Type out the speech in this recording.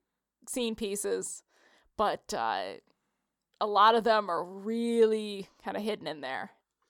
scene pieces, but uh, a lot of them are really kind of hidden in there.